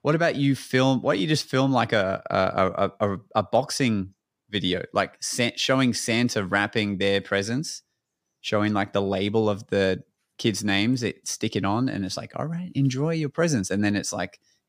what about you film what you just film like a a, a, a, a boxing video like san- showing santa wrapping their presents showing like the label of the kids names it stick it on and it's like all right enjoy your presence and then it's like